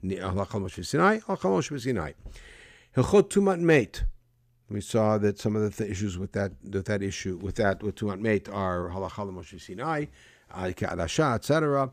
halachal lemoshi v'sinai, halachah We saw that some of the issues with that with that issue with that with tumat are halachal lemoshi v'sinai, etc.